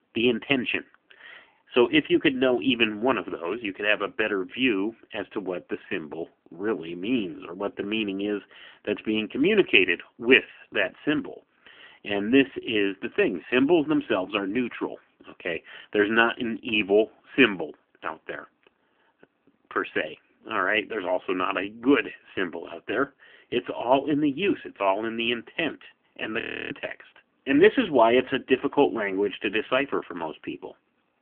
the intention. So if you could know even one of those, you could have a better view as to what the symbol really means or what the meaning is that's being communicated with that symbol. And this is the thing symbols themselves are neutral, okay? There's not an evil symbol out there per se. All right, there's also not a good symbol out there. It's all in the use, it's all in the intent and the context. And this is why it's a difficult language to decipher for most people